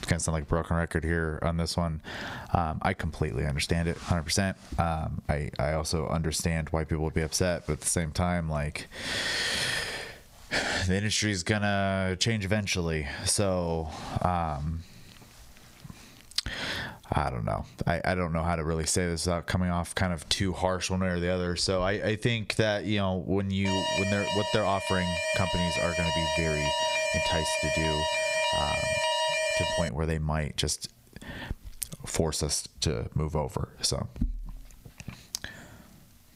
going to sound like a broken record here on this one, um, i completely understand it 100% um, I, I also understand why people would be upset but at the same time like the industry is gonna change eventually so um, i don't know I, I don't know how to really say this without coming off kind of too harsh one way or the other so i, I think that you know when you when they're what they're offering companies are gonna be very enticed to do um, to the point where they might just force us to move over so